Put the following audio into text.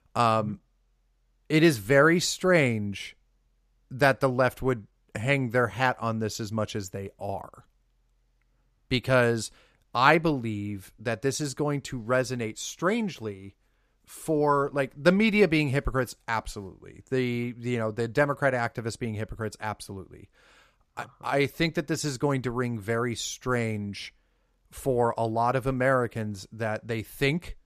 Um, it is very strange that the left would hang their hat on this as much as they are, because I believe that this is going to resonate strangely for like the media being hypocrites absolutely the you know the democrat activists being hypocrites absolutely I, I think that this is going to ring very strange for a lot of americans that they think